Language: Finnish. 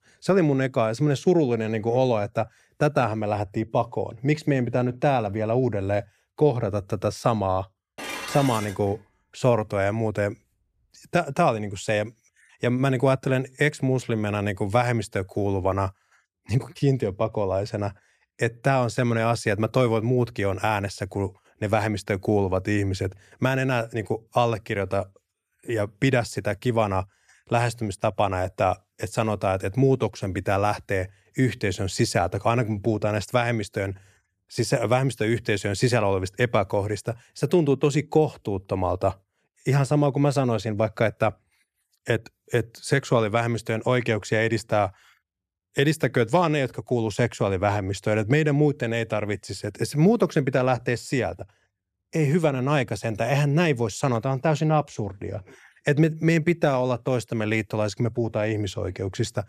Se oli mun eka surullinen niin kuin, olo, että tätähän me lähdettiin pakoon. Miksi meidän pitää nyt täällä vielä uudelleen kohdata tätä samaa, samaa niin sortoa ja muuten. Tämä oli niin kuin, se. Ja, ja mä niin kuin, ajattelen ex-muslimena niinku vähemmistöön kuuluvana niin kuin, kiintiöpakolaisena, että tämä on semmoinen asia, että mä toivon, että muutkin on äänessä kuin ne vähemmistöön kuuluvat ihmiset. Mä en enää niin kuin, allekirjoita ja pidä sitä kivana lähestymistapana, että, että sanotaan, että, että muutoksen pitää lähteä yhteisön sisältä. Aina kun ainakin puhutaan näistä vähemmistöön, sisä, vähemmistöyhteisöön sisällä olevista epäkohdista, se tuntuu tosi kohtuuttomalta. Ihan sama kuin mä sanoisin vaikka, että että, että seksuaalivähemmistöön oikeuksia edistää Edistäkö, että vaan ne, jotka kuuluvat seksuaalivähemmistöön, että meidän muiden ei tarvitsisi, että se muutoksen pitää lähteä sieltä. Ei hyvänä aikaisenta, eihän näin voi sanoa, tämä on täysin absurdia. Että me, meidän pitää olla toistamme liittolaisia, kun me puhutaan ihmisoikeuksista.